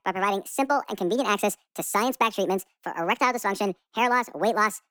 by providing simple and convenient access to science-backed treatments for erectile dysfunction, hair loss, weight loss,